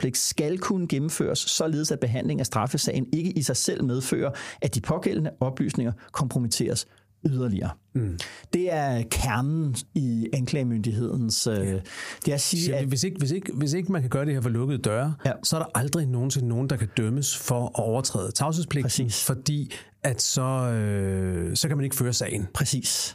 skal kunne gennemføres, således at behandling af straffesagen ikke i sig selv medfører, at de pågældende oplysninger kompromitteres yderligere. Mm. Det er kernen i anklagemyndighedens. Hvis ikke man kan gøre det her for lukkede døre, ja. så er der aldrig nogensinde nogen, der kan dømmes for at overtræde tavshedspligt, fordi at så, øh, så kan man ikke føre sagen. Præcis.